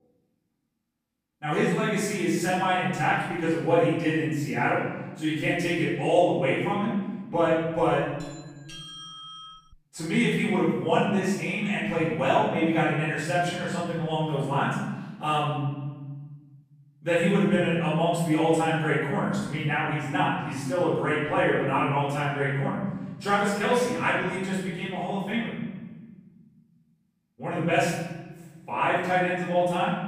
now his legacy is semi-intact because of what he did in seattle so you can't take it all away from him but but to me if he would have won this game and played well maybe got an interception or something along those lines um, then he would have been amongst the all-time great corners to me now he's not he's still a great player but not an all-time great corner travis kelsey i believe just became a hall of famer one of the best five tight ends of all time